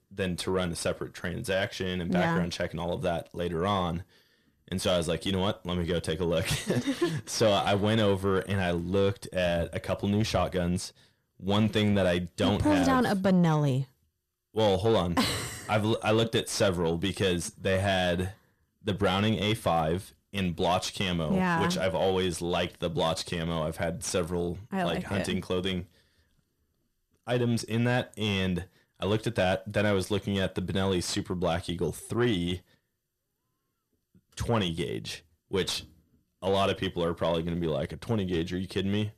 than to run a separate transaction and background yeah. check and all of that later on and so I was like, you know what? Let me go take a look. so I went over and I looked at a couple new shotguns. One thing that I don't pulled down a Benelli. Well, hold on. I've I looked at several because they had the Browning A5 in blotch camo, yeah. which I've always liked the blotch camo. I've had several like, like hunting it. clothing items in that, and I looked at that. Then I was looking at the Benelli Super Black Eagle Three. 20 gauge, which a lot of people are probably gonna be like, A twenty gauge, are you kidding me?